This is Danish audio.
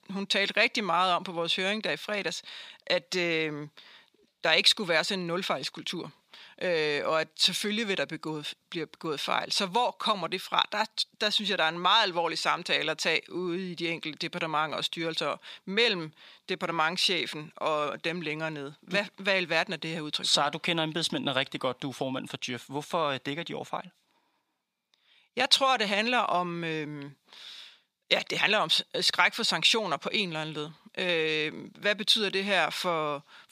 hun talte rigtig meget om på vores høring der i fredags, at øh, der ikke skulle være sådan en nulfejlskultur. Øh, og at selvfølgelig vil der begået, blive begået fejl. Så hvor kommer det fra? Der, der synes jeg, der er en meget alvorlig samtale at tage ude i de enkelte departementer og styrelser mellem departementschefen og dem længere ned. Hvad, er i alverden er det her udtryk? Så du kender embedsmændene rigtig godt. Du er formand for Djøf. Hvorfor dækker de over fejl? Jeg tror, det handler om... Øh... Ja, det handler om skræk for sanktioner på en eller anden måde. Øh, hvad betyder det her for,